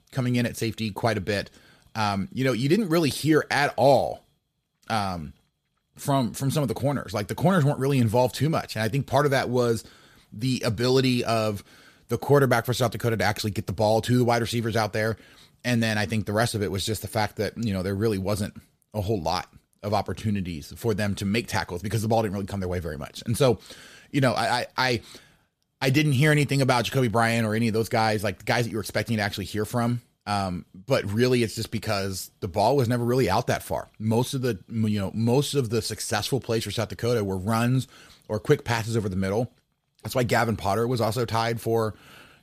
coming in at safety quite a bit. Um, you know, you didn't really hear at all um from from some of the corners like the corners weren't really involved too much and i think part of that was the ability of the quarterback for south dakota to actually get the ball to the wide receivers out there and then i think the rest of it was just the fact that you know there really wasn't a whole lot of opportunities for them to make tackles because the ball didn't really come their way very much and so you know i i i didn't hear anything about jacoby bryan or any of those guys like the guys that you were expecting to actually hear from um, but really it's just because the ball was never really out that far most of the you know most of the successful plays for south dakota were runs or quick passes over the middle that's why gavin potter was also tied for